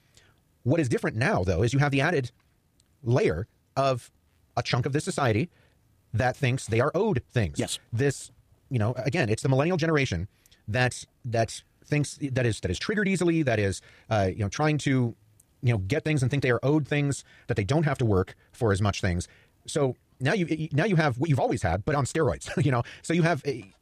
What is different now, though, is you have the added layer of a chunk of this society that thinks they are owed. Things. Yes. This you know again it's the millennial generation that that thinks that is that is triggered easily that is uh you know trying to you know get things and think they are owed things that they don't have to work for as much things. So now you, it, you now you have what you've always had but on steroids, you know. So you have a